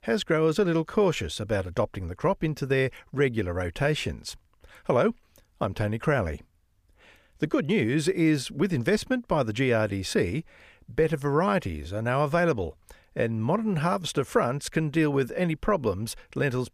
has growers a little cautious about adopting the crop into their regular rotations. Hello, I'm Tony Crowley. The good news is, with investment by the GRDC, better varieties are now available and modern harvester fronts can deal with any problems lentils